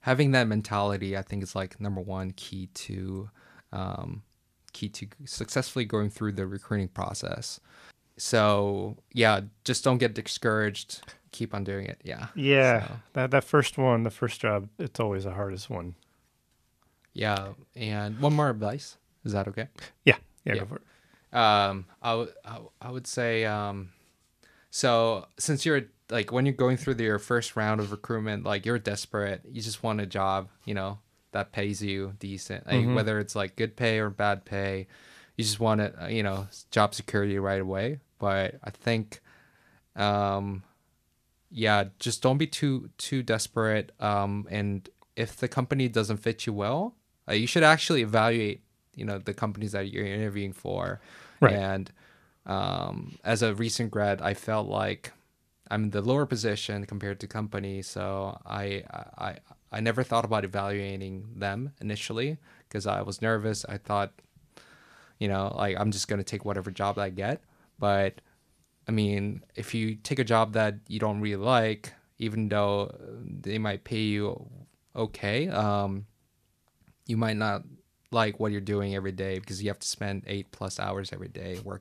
having that mentality, I think, is like number one key to. Um, to successfully going through the recruiting process so yeah just don't get discouraged keep on doing it yeah yeah so. that, that first one the first job it's always the hardest one yeah and one more advice is that okay yeah yeah, yeah. Go for it. um I, w- I, w- I would say um, so since you're like when you're going through the, your first round of recruitment like you're desperate you just want a job you know that pays you decent, like, mm-hmm. whether it's like good pay or bad pay, you just want it, you know, job security right away. But I think, um, yeah, just don't be too too desperate. Um, and if the company doesn't fit you well, uh, you should actually evaluate, you know, the companies that you're interviewing for. Right. And um, as a recent grad, I felt like I'm in the lower position compared to company, so I I. I I never thought about evaluating them initially because I was nervous. I thought, you know, like I'm just going to take whatever job I get. But I mean, if you take a job that you don't really like, even though they might pay you okay, um, you might not like what you're doing every day because you have to spend eight plus hours every day